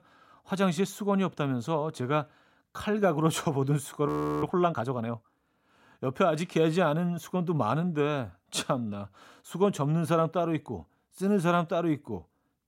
화장실에 수건이 없다면서 제가 칼각으로 줘보던 수건을 혼란 가져가네요. 옆에 아직 개지 않은 수건도 많은데, 참나. 수건 접는 사람 따로 있고, 쓰는 사람 따로 있고,